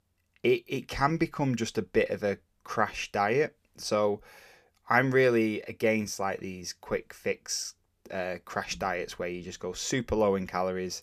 it, it can become just a bit of a crash diet so i'm really against like these quick fix uh, crash diets where you just go super low in calories